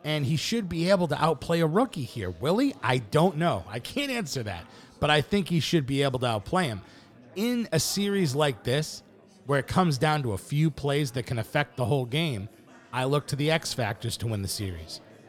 And he should be able to outplay a rookie here, Willie. He? I don't know. I can't answer that, but I think he should be able to outplay him in a series like this. Where it comes down to a few plays that can affect the whole game, I look to the X factors to win the series.